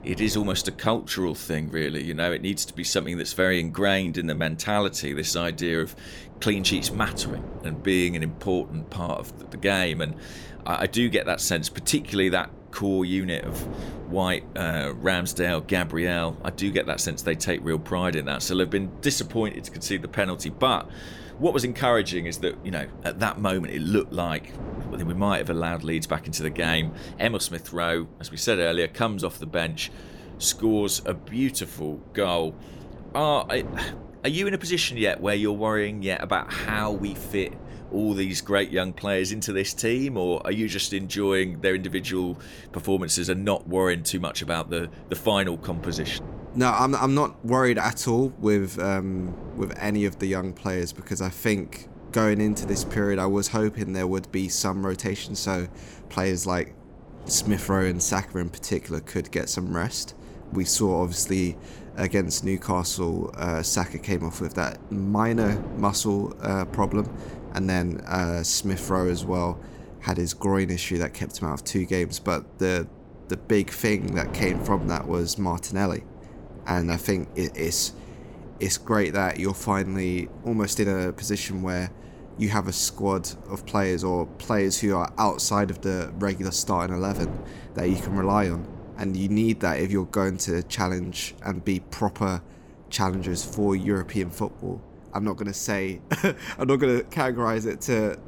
It is almost a cultural thing, really. You know, it needs to be something that's very ingrained in the mentality this idea of clean sheets mattering and being an important part of the game. And I do get that sense, particularly that core unit of White, uh, Ramsdale, Gabrielle. I do get that sense they take real pride in that. So they've been disappointed to concede the penalty. But what was encouraging is that, you know, at that moment, it looked like we might have allowed leads back into the game. Emil Smith Rowe, as we said earlier, comes off the bench, scores a beautiful goal. Are, are you in a position yet where you're worrying yet about how we fit all these great young players into this team? Or are you just enjoying their individual performances and not worrying too much about the, the final composition? No, I'm I'm not worried at all with um with any of the young players because I think Going into this period, I was hoping there would be some rotation so players like Smith Rowe and Saka in particular could get some rest. We saw obviously against Newcastle, uh, Saka came off with that minor muscle uh, problem, and then uh, Smith Rowe as well had his groin issue that kept him out of two games. But the, the big thing that came from that was Martinelli, and I think it, it's it's great that you're finally almost in a position where you have a squad of players or players who are outside of the regular starting 11 that you can rely on. And you need that if you're going to challenge and be proper challengers for European football. I'm not going to say, I'm not going to categorize it to